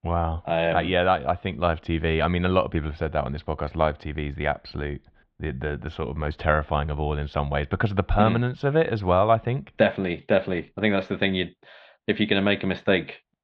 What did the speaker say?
wow um, uh, yeah that, i think live tv i mean a lot of people have said that on this podcast live tv is the absolute the, the the sort of most terrifying of all, in some ways, because of the permanence mm. of it as well. I think definitely, definitely. I think that's the thing you'd, if you're going to make a mistake,